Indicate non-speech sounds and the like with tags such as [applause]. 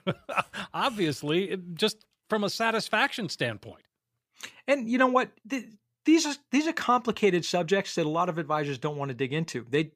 [laughs] obviously it, just from a satisfaction standpoint and you know what the these are, these are complicated subjects that a lot of advisors don't want to dig into They,